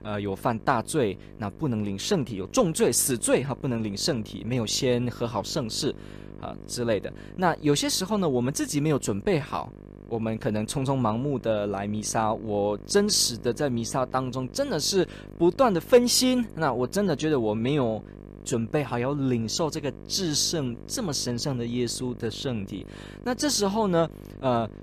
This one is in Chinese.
呃有犯大罪，那不能领圣体；有重罪、死罪哈，不能领圣体；没有先和好圣事啊、呃、之类的。那有些时候呢，我们自己没有准备好。我们可能匆匆盲目的来弥撒，我真实的在弥撒当中，真的是不断的分心。那我真的觉得我没有准备好要领受这个至圣这么神圣的耶稣的圣体。那这时候呢，呃